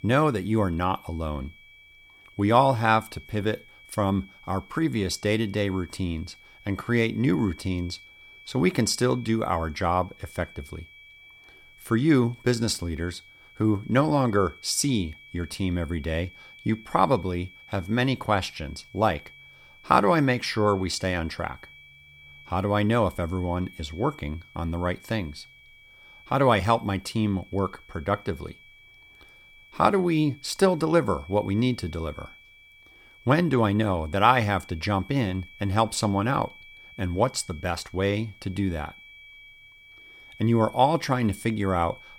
Know that you are not alone. We all have to pivot from our previous day to day routines and create new routines so we can still do our job effectively. For you, business leaders, who no longer see your team every day, you probably have many questions like How do I make sure we stay on track? How do I know if everyone is working on the right things? How do I help my team work productively? How do we still deliver what we need to deliver? When do I know that I have to jump in and help someone out? And what's the best way to do that? And you are all trying to figure out